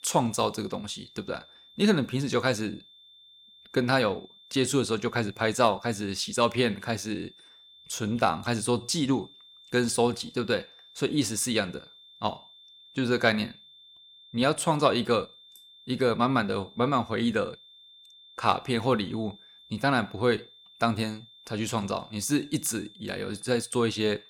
创造这个东西，对不对？你可能平时就开始。跟他有接触的时候，就开始拍照，开始洗照片，开始存档，开始做记录跟收集，对不对？所以意思是一样的哦，就这个概念。你要创造一个一个满满的、满满回忆的卡片或礼物，你当然不会当天才去创造，你是一直以来有在做一些